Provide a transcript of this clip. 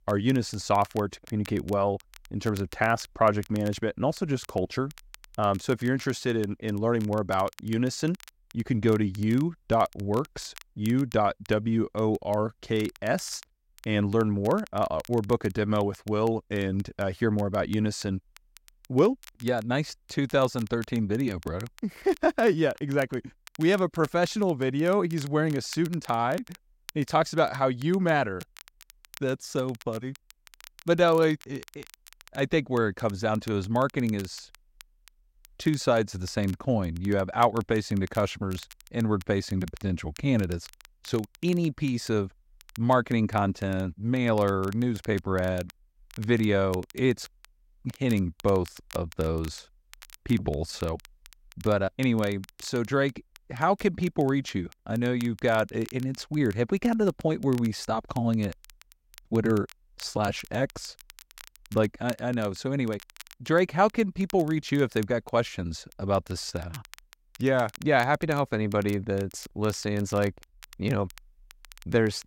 our unison software to communicate well in terms of task project management and also just culture um, so if you're interested in in learning more about unison you can go to u.works u.w o r k s and learn more uh, or book a demo with will and uh, hear more about unison will yeah nice 2013 video bro yeah exactly we have a professional video. He's wearing a suit and tie. And he talks about how you matter. That's so funny. But no, it, it, it, I think where it comes down to is marketing is two sides of the same coin. You have outward facing to customers, inward facing to potential candidates. So any piece of marketing content, mailer, newspaper ad, video, it's hitting both of those people. So, but uh, anyway, so Drake how can people reach you i know you've got and it's weird have we gotten to the point where we stop calling it twitter slash x like I, I know so anyway drake how can people reach you if they've got questions about this stuff yeah yeah happy to help anybody that's listening it's like you know there's